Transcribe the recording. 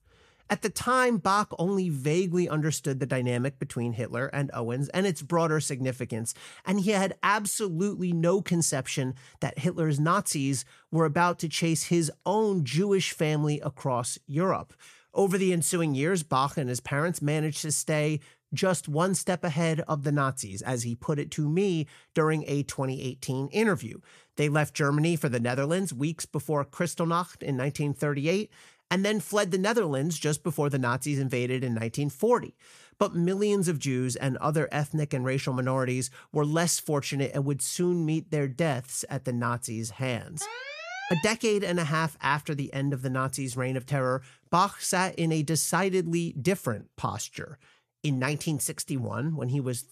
At the time, Bach only vaguely understood the dynamic between Hitler and Owens and its broader significance, and he had absolutely no conception that Hitler's Nazis were about to chase his own Jewish family across Europe. Over the ensuing years, Bach and his parents managed to stay just one step ahead of the Nazis, as he put it to me during a 2018 interview. They left Germany for the Netherlands weeks before Kristallnacht in 1938. And then fled the Netherlands just before the Nazis invaded in 1940. But millions of Jews and other ethnic and racial minorities were less fortunate and would soon meet their deaths at the Nazis' hands. A decade and a half after the end of the Nazis' reign of terror, Bach sat in a decidedly different posture. In 1961, when he was